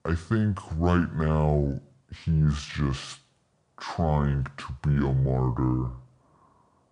i think right now he's just trying to be a martyr